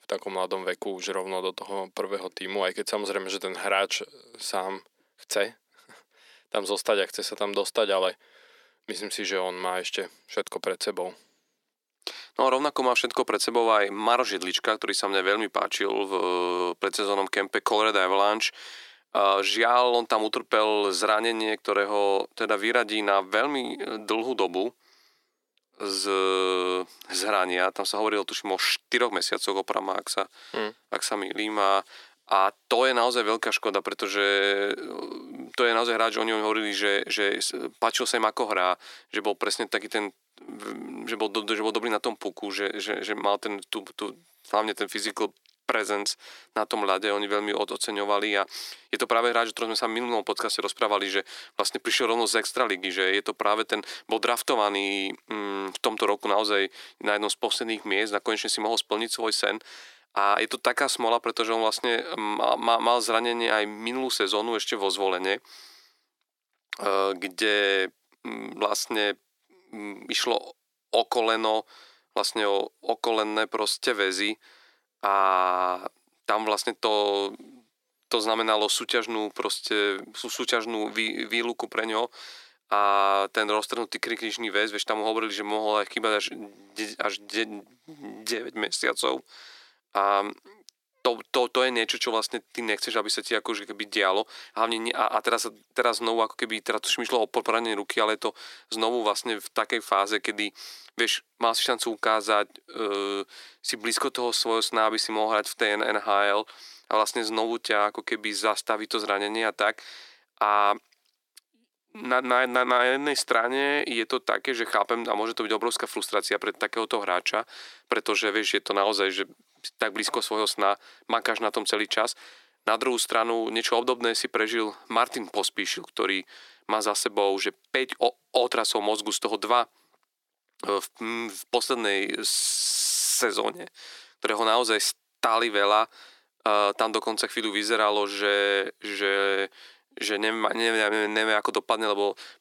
v takom mladom veku už rovno do toho prvého týmu. Aj keď samozrejme, že ten hráč sám chce tam zostať a chce sa tam dostať, ale myslím si, že on má ešte všetko pred sebou. No a rovnako má všetko pred sebou aj Maršidlička, ktorý sa mne veľmi páčil v, v predsezónom kempe Colorado Avalanche. Žiaľ, on tam utrpel zranenie, ktoré ho teda vyradí na veľmi dlhú dobu z zrania. Tam sa hovorilo, tuším, o 4 mesiacoch oprav, ak sa, hmm. sa milýma. A to je naozaj veľká škoda, pretože to je naozaj hráč, o ňom hovorili, že, že páčil sa im ako hrá, že bol presne taký ten, že bol, že bol dobrý na tom puku, že, že, že mal tú hlavne ten fyzikál na tom ľade. Oni veľmi odceňovali a je to práve hráč, o ktorom sme sa v minulom podcaste rozprávali, že vlastne prišiel rovno z extraligy, že je to práve ten, bol draftovaný v tomto roku naozaj na jednom z posledných miest a si mohol splniť svoj sen a je to taká smola, pretože on vlastne mal, mal zranenie aj minulú sezónu ešte vo zvolenie, kde vlastne išlo o koleno, vlastne o proste väzy, a tam vlastne to, to znamenalo súťažnú, proste, sú súťažnú výľuku výluku pre ňo a ten roztrhnutý krikničný väz, vieš, tam hovorili, že mohol aj chýbať až, až 9 mesiacov a to, to, to je niečo, čo vlastne ty nechceš, aby sa ti akože keby dialo. Hlavne nie, a, a teraz, teraz znovu, ako keby, teraz tu si myšlo o popranení ruky, ale je to znovu vlastne v takej fáze, kedy, vieš, mal si šancu ukázať e, si blízko toho svojho sna, aby si mohol hrať v NHL a vlastne znovu ťa ako keby zastaví to zranenie a tak. A na, na, na, na jednej strane je to také, že chápem, a môže to byť obrovská frustrácia pre takéhoto hráča, pretože, vieš, je to naozaj, že tak blízko svojho sna, mankáš na tom celý čas. Na druhú stranu niečo obdobné si prežil Martin Pospíšil, ktorý má za sebou 5 otrasov mozgu z toho 2 v, v poslednej sezóne, ktorého naozaj stáli veľa. Tam do konca chvíľu vyzeralo, že... že že neviem, neviem, neviem, neviem, neviem ako dopadne, lebo